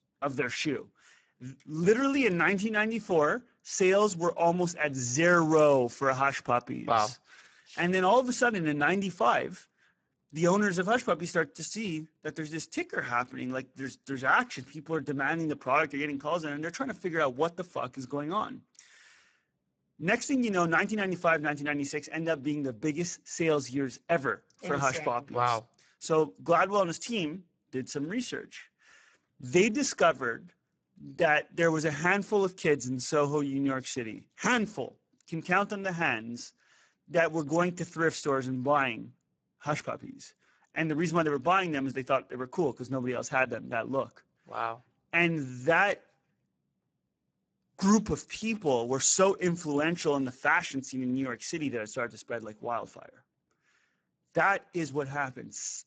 of their shoe. Literally in 1994, sales were almost at zero for Hush Puppies. Wow. And then all of a sudden in 95, the owners of Hush Puppies start to see that there's this ticker happening. Like there's, there's action. People are demanding the product, they're getting calls in, and they're trying to figure out what the fuck is going on next thing you know 1995 1996 end up being the biggest sales years ever for hush puppies wow so gladwell and his team did some research they discovered that there was a handful of kids in soho new york city handful can count on the hands that were going to thrift stores and buying hush puppies and the reason why they were buying them is they thought they were cool because nobody else had them that look wow and that group of people were so influential in the fashion scene in new york city that it started to spread like wildfire that is what happened